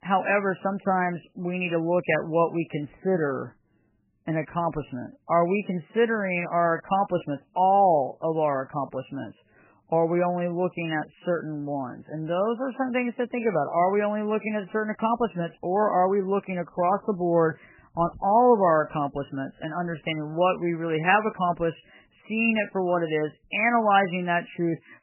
however sometimes we need to look at what we consider an accomplishment are we considering our accomplishments all of our accomplishments are we only looking at certain ones and those are some things to think about are we only looking at certain accomplishments or are we looking across the board on all of our accomplishments and understanding what we really have accomplished seeing it for what it is analyzing that truth